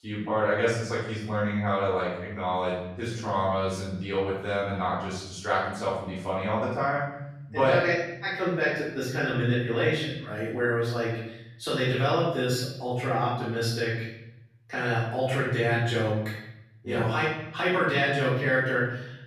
you part, I guess it's like he's learning how to like acknowledge his yeah. traumas and deal with them and not just distract himself and be funny all the time. And but Doug, I think that comes back to this kind of manipulation, right? Where it was like so, they develop this ultra optimistic, kind of ultra dad joke, you yeah. know, hi, hyper dad joke character.